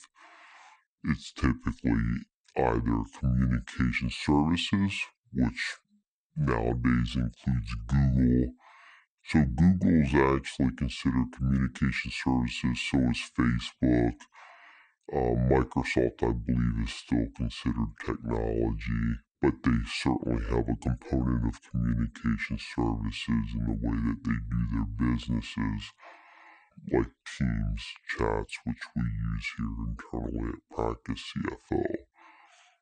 it's typically either communication services, which nowadays includes Google. So Google is actually considered communication services. So is Facebook, uh, Microsoft. I believe is still considered technology, but they certainly have a component of communication services in the way that they do their businesses. Like Teams chats, which we use here internally at Practice CFO.